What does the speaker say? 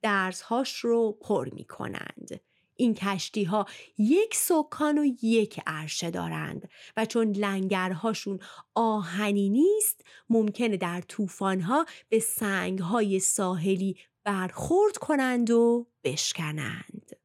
درزهاش رو پر میکنند این کشتی ها یک سکان و یک عرشه دارند و چون لنگرهاشون آهنی نیست ممکنه در توفانها به سنگهای ساحلی برخورد کنند و بشکنند